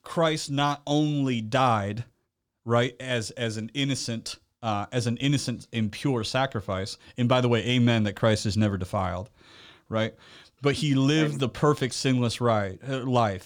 Christ not only died, right as as an innocent, uh, as an innocent, impure sacrifice. And by the way, Amen. That Christ is never defiled, right but he lived the perfect sinless right uh,